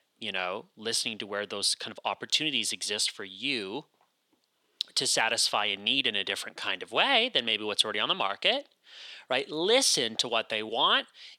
You know, listening to where those kind of opportunities exist for you to satisfy a need in a different kind of way than maybe what's already on the market, right? Listen to what they want,